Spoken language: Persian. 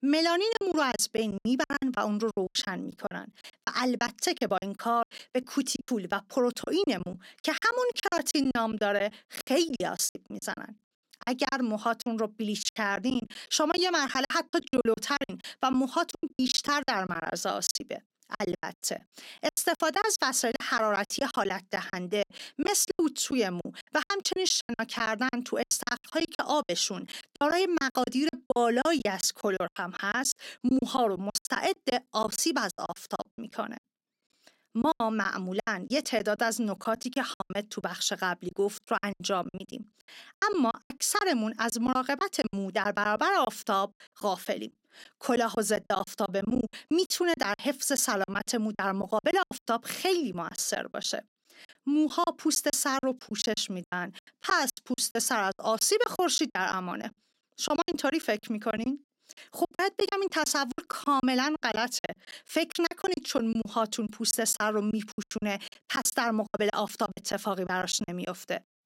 ملانین مو رو از بین میبرن و اون رو روشن میکنن و البته که با این کار به کوتیکول و پروتئین مو که همون کراتین نام داره خیلی آسیب میزنن اگر موهاتون رو بلیچ کردین شما یه مرحله حتی جلوترین و موهاتون بیشتر در معرض آسیبه البته استفاده از وسایل حرارتی حالت دهنده مثل توی مو و همچنین شنا کردن تو استخرهایی که آبشون دارای مقادیر بالایی از کلور هم هست موها رو مستعد آسیب از آفتاب میکنه ما معمولا یه تعداد از نکاتی که حامد تو بخش قبلی گفت رو انجام میدیم اما اکثرمون از مراقبت مو در برابر آفتاب غافلیم کلاه و ضد آفتاب مو میتونه در حفظ سلامت مو در مقابل آفتاب خیلی موثر باشه موها پوست سر رو پوشش میدن پس پوست سر از آسیب خورشید در امانه شما اینطوری فکر میکنین خب باید بگم این تصور کاملا غلطه فکر نکنید چون موهاتون پوست سر رو میپوشونه پس در مقابل آفتاب اتفاقی براش نمیافته